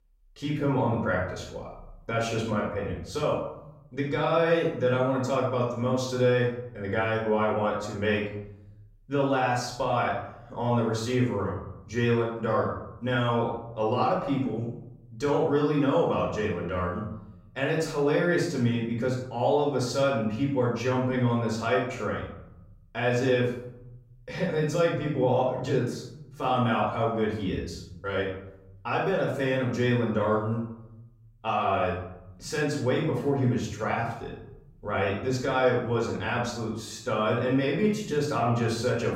keep him on the practice squad. That's just my opinion. So the guy that I want to talk about the most today, and the guy who I want to make the last spot on the receiver room, Jalen Darden. Now, a lot of people don't really know about Jalen Darden. And it's hilarious to me because all of a sudden people are jumping on this hype train as if it's like people all just found out how good he is, right? I've been a fan of Jalen Darden uh, since way before he was drafted, right? This guy was an absolute stud. And maybe it's just I'm just such a